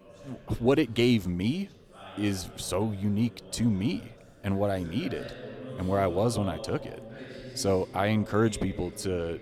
what it gave me is so unique to me and what i needed and where I was when I took it. So I encourage people to,